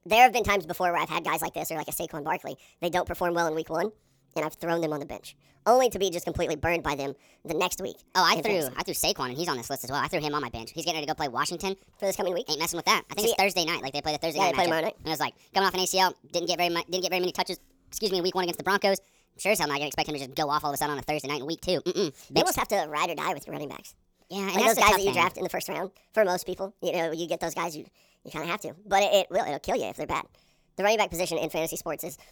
there have been times before where I've had guys like this or like a Saquon Barkley, they don't perform well in Week One, and I've thrown them on the bench, only to be just completely burned by them the next week. Oh, I threw I threw Saquon, and he's on this list as well. I threw him on my bench. He's getting ready to go play Washington for this coming week. Ain't messing with that. I think See, it's Thursday night. Like they play the Thursday yeah, night. Yeah, they match play up. tomorrow night. And it was like, coming off an ACL, didn't get very much, didn't get very many touches. Excuse me, in week one against the Broncos. Sure as hell not gonna expect him to just go off all of a sudden on a Thursday night in week two. You almost have to ride or die with your running backs. Yeah, and like that's those a guys tough that you thing. draft in the first round. For most people, you know, you get those guys. You you kind of have to, but it, it will. It'll kill you if they're bad. The running back position in fantasy sports is